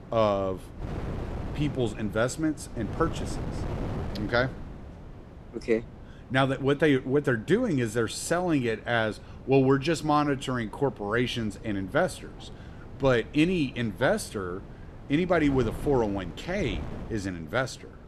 of people's investments and purchases. Okay. Okay now that what they what they're doing is they're selling it as well we're just monitoring corporations and investors but any investor anybody with a 401k is an investor